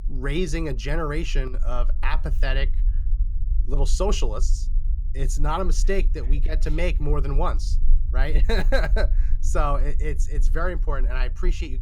raising a generation of apathetic little socialists. It's not a mistake that we get to make more than once, right? so it's it's very important. And I appreciate you